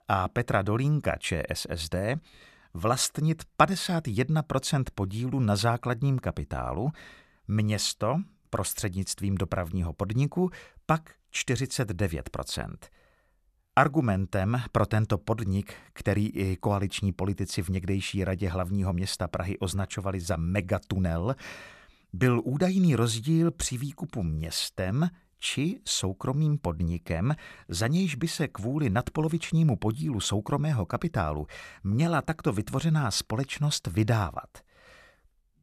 a Petra Dolínka, ČSSD, vlastnit 51% podílu na základním kapitálu, město, prostřednictvím dopravního podniku, pak 49%. Argumentem pro tento podnik, který i koaliční politici v někdejší radě hlavního města Prahy označovali za megatunel, byl údajný rozdíl při výkupu městem či soukromým podnikem, za nějž by se kvůli nadpolovičnímu podílu soukromého kapitálu měla takto vytvořená společnost vydávat.